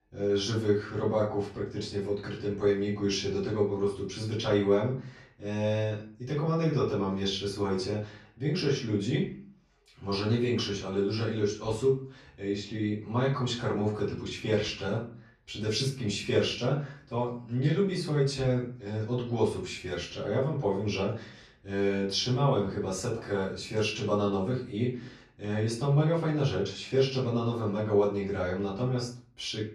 Żywych robaków, praktycznie w odkrytym pojemniku, już się do tego po prostu przyzwyczaiłem. I taką anegdotę mam jeszcze, słuchajcie, większość ludzi, może nie większość, ale duża ilość osób, jeśli ma jakąś karmówkę typu świerszcze, przede wszystkim świerszcze, to nie lubi, słuchajcie, odgłosów świerszcze. A ja wam powiem, że. Trzymałem chyba setkę świerszczy bananowych i jest to mega fajna rzecz. Świerszcze bananowe mega ładnie grają, natomiast przy